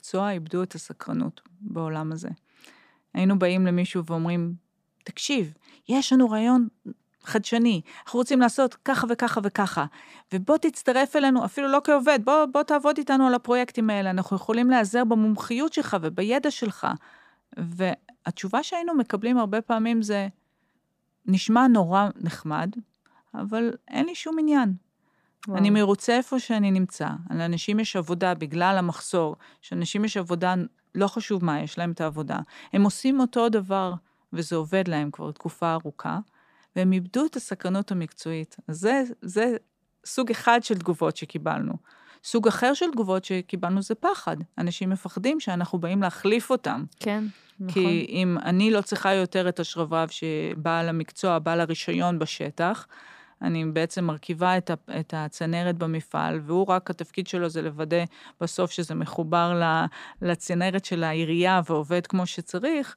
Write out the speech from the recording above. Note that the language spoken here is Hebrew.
איבדו את הסקרנות בעולם הזה. היינו באים למישהו ואומרים, תקשיב, יש לנו רעיון חדשני, אנחנו רוצים לעשות ככה וככה וככה, ובוא תצטרף אלינו, אפילו לא כעובד, בוא, בוא תעבוד איתנו על הפרויקטים האלה, אנחנו יכולים להיעזר במומחיות שלך ובידע שלך. והתשובה שהיינו מקבלים הרבה פעמים זה, נשמע נורא נחמד, אבל אין לי שום עניין. וואו. אני מרוצה איפה שאני נמצא. לאנשים יש עבודה, בגלל המחסור, שאנשים יש עבודה, לא חשוב מה, יש להם את העבודה. הם עושים אותו דבר, וזה עובד להם כבר תקופה ארוכה, והם איבדו את הסכנות המקצועית. זה, זה סוג אחד של תגובות שקיבלנו. סוג אחר של תגובות שקיבלנו זה פחד. אנשים מפחדים שאנחנו באים להחליף אותם. כן, כי נכון. כי אם אני לא צריכה יותר את השרברב שבעל המקצוע, בעל הרישיון בשטח, אני בעצם מרכיבה את הצנרת במפעל, והוא רק, התפקיד שלו זה לוודא בסוף שזה מחובר לצנרת של העירייה ועובד כמו שצריך,